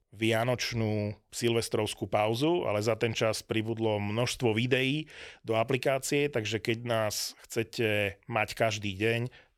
vianočnú silvestrovskú pauzu, ale za ten čas pribudlo množstvo videí do aplikácie, takže keď nás chcete mať každý deň,